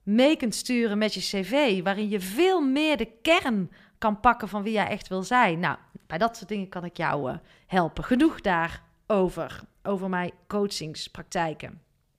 mee kunt sturen met je CV? Waarin je veel meer de kern kan pakken van wie jij echt wil zijn. Nou, bij dat soort dingen kan ik jou uh, helpen. Genoeg daarover, over mijn coachingspraktijken.